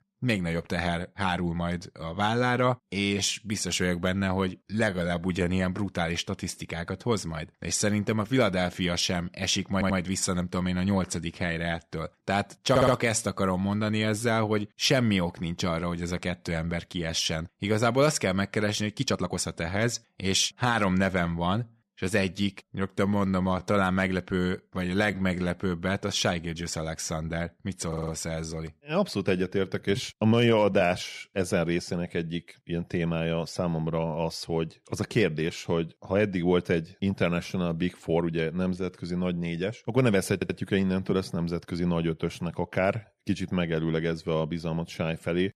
még nagyobb teher hárul majd a vállára, és biztos vagyok benne, hogy legalább ugyanilyen brutális statisztikákat hoz majd. És szerintem a Philadelphia sem esik majd vissza, nem tudom én, a nyolcadik helyre ettől. Tehát csak ezt akarom mondani ezzel, hogy semmi ok nincs arra, hogy ez a kettő ember kiessen. Igazából azt kell megkeresni, hogy ki csatlakozhat ehhez, és három nevem van, az egyik, nyugtán mondom, a talán meglepő, vagy a legmeglepőbbet, az a Sáigyőzősz, Alexander. Mit szólsz ezzel? Abszolút egyetértek, és a mai adás ezen részének egyik ilyen témája számomra az, hogy az a kérdés, hogy ha eddig volt egy International Big Four, ugye nemzetközi nagy négyes, akkor nevezhetjük-e innentől ezt nemzetközi nagy ötösnek akár kicsit megelőlegezve a bizalmat Shai felé,